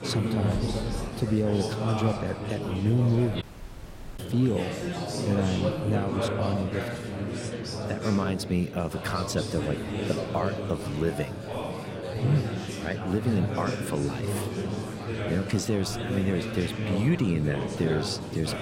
sometimes to be able to conjure up that, that new movie feel that I'm now responding differently. That reminds me of a concept of like the art of living, mm. right? Living an artful life you know cuz there's i mean there's there's beauty in that there's there's